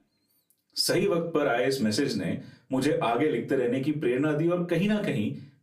सही वक्त पर आए इस मैसेज ने मुझे आगे लिखते रहने की प्रेरणा दी और कहीं ना कहीं